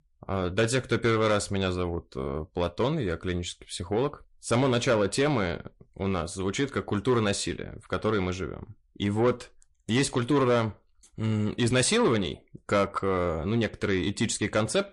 Для тех, кто первый раз меня зовут Платон, я клинический психолог. Само начало темы у нас звучит как культура насилия, в которой мы живем. И вот есть культура изнасилований, как, ну, некоторый этический